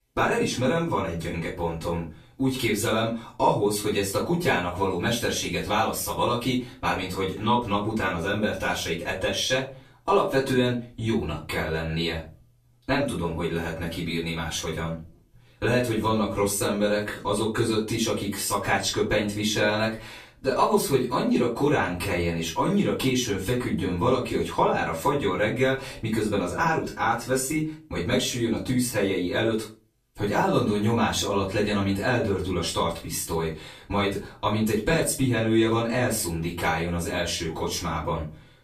Bár elismerem, van egy gyönge pontom. Úgy képzelem, ahhoz, hogy ezt a kutyának való mesterséget válassza valaki, mármint hogy nap-nap után az embertársait etesse, alapvetően jónak kell lennie. Nem tudom, hogy lehetne kibírni máshogyan. Lehet, hogy vannak rossz emberek, azok között is, akik szakácsköpenyt viselnek, de ahhoz, hogy annyira korán kelljen és annyira későn feküdjön valaki, hogy halára fagyjon reggel, miközben az árut átveszi, majd megsüljön a tűzhelyei előtt, hogy állandó nyomás alatt legyen, amint eldördül a startpisztoly, majd, amint egy perc pihenője van, elszundikáljon az első kocsmában.